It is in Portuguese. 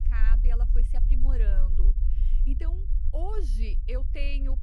e ela foi se aprimorando. Então, hoje eu tenho